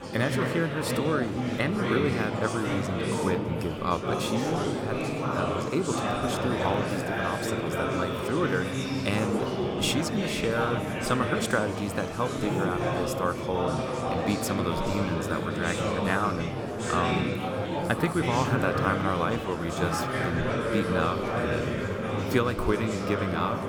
and as you'll hear in her story, Annie really had every reason to quit and give up, but she had uh, was able to push through all of these different obstacles that life threw at her, and she's going to share some of her strategies that helped dig her out of this dark hole and and beat some of those demons that were dragging her down. And um, I think we've all had that time in our life where we just been beaten up and feel like quitting and giving up.